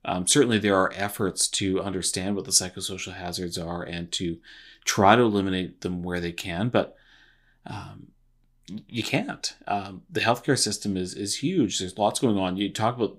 certainly there are efforts to understand what the psychosocial hazards are and to try to eliminate them where they can. But um, you can't. Um, the healthcare system is is huge. There's lots going on. You talk about